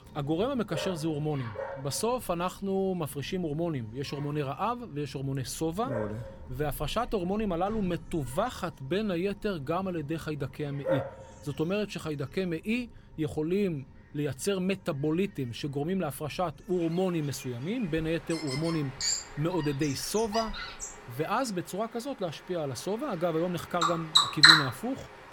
הגורם המקשר זה הורמונים בסוף אנחנו מפרישים הורמונים יש הורמוני רעב ויש הורמוני שובע והפרשת הורמונים הללו מתווכת בין היתר גם על ידי חיידקי המעי. זאת אומרת שחיידקי מעי יכולים לייצר מטאבוליטים שגורמים להפרשת הורמונים מסוימים בין היתר הורמונים מעודדי שובה ואז בצורה כזאת להשפיע על השובה אגב היום נחקר גם הכיוון ההפוך